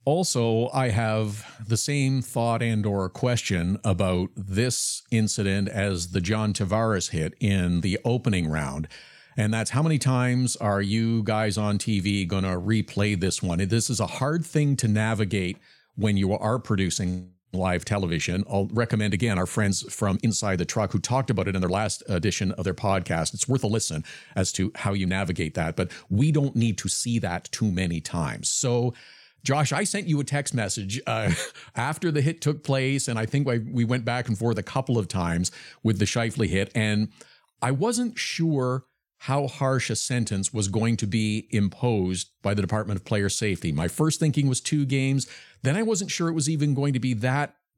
Also, I have the same thought and/or question about this incident as the John Tavares hit in the opening round, and that's how many times are you guys on TV gonna replay this one? This is a hard thing to navigate when you are producing. Live television. I'll recommend again our friends from Inside the Truck who talked about it in their last edition of their podcast. It's worth a listen as to how you navigate that, but we don't need to see that too many times. So, Josh, I sent you a text message uh, after the hit took place, and I think we went back and forth a couple of times with the Shifley hit, and I wasn't sure. How harsh a sentence was going to be imposed by the Department of Player Safety? My first thinking was two games. Then I wasn't sure it was even going to be that,